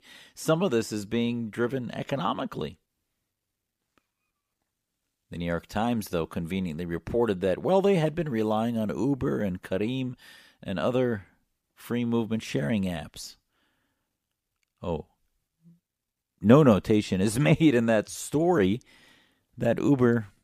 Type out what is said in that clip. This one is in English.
some of this is being driven economically. The New York Times, though, conveniently reported that, well, they had been relying on Uber and Karim and other free movement sharing apps. Oh, no notation is made in that story that Uber